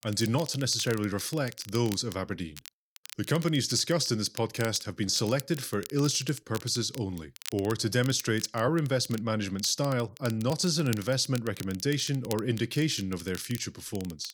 and do not necessarily reflect those of Aberdeen. The companies discussed in this podcast have been selected for illustrative purposes only, or to demonstrate our investment management style and not as an investment recommendation or indication of their future performance.